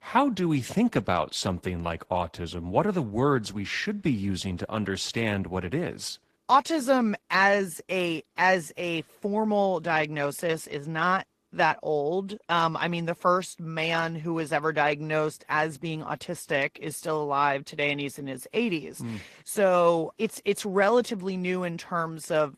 how do we think about something like autism? What are the words we should be using to understand what it is? Autism as a, as a formal diagnosis is not. That old. Um, I mean, the first man who was ever diagnosed as being autistic is still alive today, and he's in his eighties. Mm. So it's it's relatively new in terms of